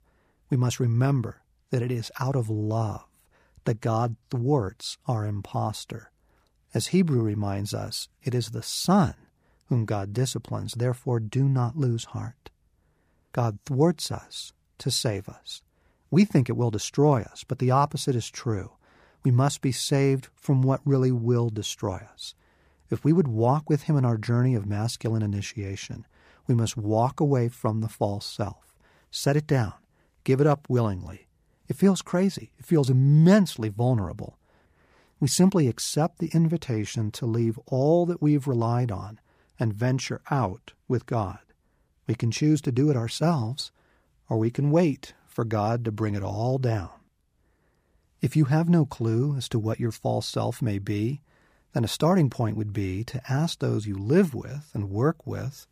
We must remember. That it is out of love that God thwarts our imposter. As Hebrew reminds us, it is the Son whom God disciplines, therefore do not lose heart. God thwarts us to save us. We think it will destroy us, but the opposite is true. We must be saved from what really will destroy us. If we would walk with Him in our journey of masculine initiation, we must walk away from the false self, set it down, give it up willingly. It feels crazy. It feels immensely vulnerable. We simply accept the invitation to leave all that we've relied on and venture out with God. We can choose to do it ourselves, or we can wait for God to bring it all down. If you have no clue as to what your false self may be, then a starting point would be to ask those you live with and work with,